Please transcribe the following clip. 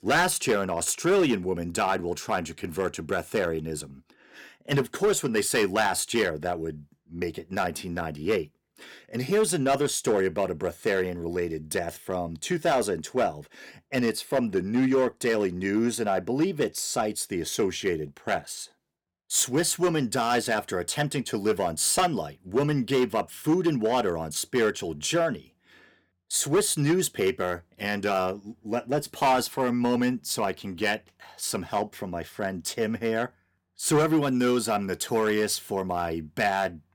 Last year, an Australian woman died while trying to convert to breatharianism. And of course, when they say last year, that would make it 1998. And here's another story about a breatharian related death from 2012, and it's from the New York Daily News, and I believe it cites the Associated Press. Swiss woman dies after attempting to live on sunlight. Woman gave up food and water on spiritual journey. Swiss newspaper. And uh, let, let's pause for a moment so I can get some help from my friend Tim here. So everyone knows I'm notorious for my bad